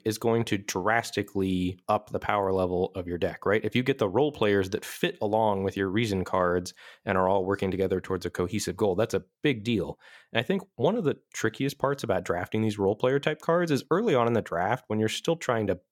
is going to drastically up the power level of your deck, right? If you get the role players that fit along with your reason cards and are all working together towards a cohesive goal, that's a big deal. And I think one of the trickiest parts about drafting these role player type cards is early on in the draft when you're still trying to